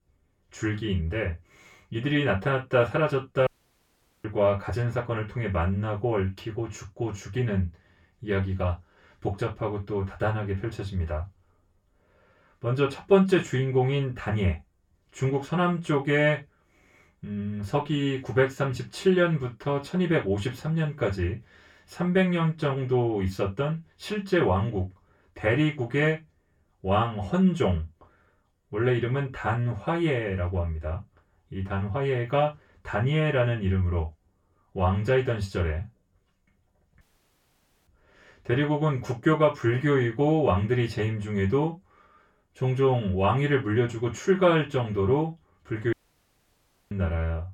줄기인데 이들이 나타났다 사라졌다 사람들과 가진 사건을 통해 만나고 얽히고 죽고 죽이는 이야기가 복잡하고 또 다단하게 펼쳐집니다. 먼저 첫 번째 주인공인 다니엘 중국 서남쪽에 음, 서기 937년부터 1253년까지 300년 정도 있었던 실제 왕국 대리국의 왕헌종 원래 이름은 단화예라고 합니다. 이 단화예가 다니예라는 이름으로 왕자이던 시절에 대리국은 국교가 불교이고 왕들이 재임 중에도 종종 왕위를 물려주고 출가할 정도로 불교의 받는